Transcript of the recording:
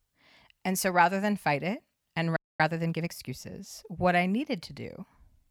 And so, rather than fight it and rather than give excuses, what I needed to do